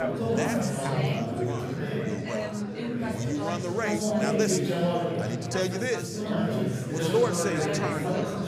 that's how you run your race and when you run the race now listen i need to tell you this when the lord says turn here